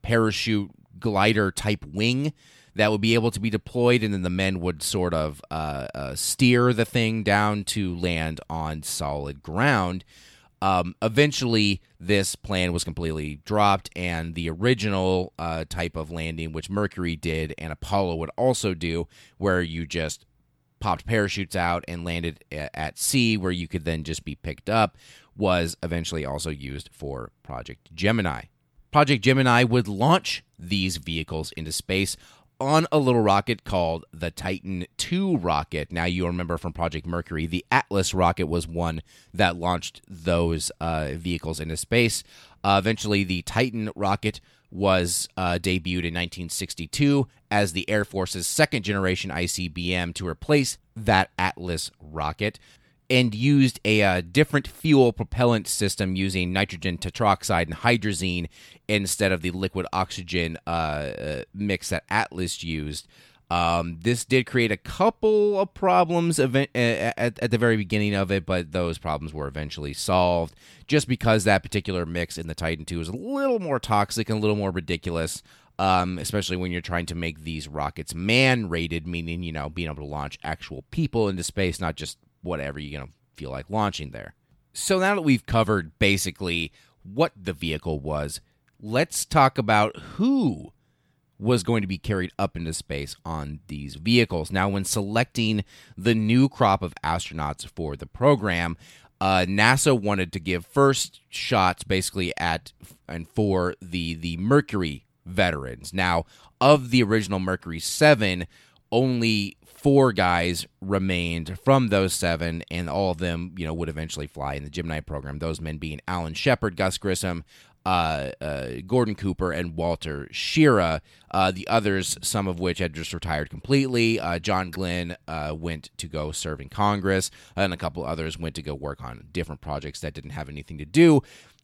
parachute glider-type wing that would be able to be deployed, and then the men would sort of uh, uh, steer the thing down to land on solid ground. Um, eventually, this plan was completely dropped, and the original uh, type of landing, which Mercury did and Apollo would also do, where you just popped parachutes out and landed at sea where you could then just be picked up, was eventually also used for Project Gemini. Project Gemini would launch these vehicles into space on a little rocket called the titan ii rocket now you remember from project mercury the atlas rocket was one that launched those uh, vehicles into space uh, eventually the titan rocket was uh, debuted in 1962 as the air force's second generation icbm to replace that atlas rocket and used a uh, different fuel propellant system using nitrogen tetroxide and hydrazine instead of the liquid oxygen uh, mix that Atlas used. Um, this did create a couple of problems event- at, at the very beginning of it, but those problems were eventually solved. Just because that particular mix in the Titan II is a little more toxic and a little more ridiculous, um, especially when you're trying to make these rockets man-rated, meaning you know being able to launch actual people into space, not just whatever you're going to feel like launching there so now that we've covered basically what the vehicle was let's talk about who was going to be carried up into space on these vehicles now when selecting the new crop of astronauts for the program uh, nasa wanted to give first shots basically at f- and for the the mercury veterans now of the original mercury 7 only Four guys remained from those seven, and all of them, you know, would eventually fly in the Gemini program. Those men being Alan Shepard, Gus Grissom, uh, uh, Gordon Cooper, and Walter Shearer, uh, The others, some of which had just retired completely. Uh, John Glenn uh, went to go serve in Congress, and a couple others went to go work on different projects that didn't have anything to do